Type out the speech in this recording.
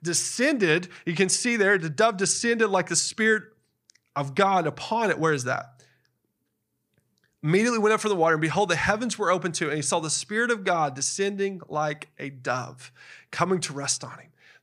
descended you can see there the dove descended like the spirit of God upon it where is that immediately went up for the water and behold the heavens were open to it, and he saw the spirit of God descending like a dove coming to rest on him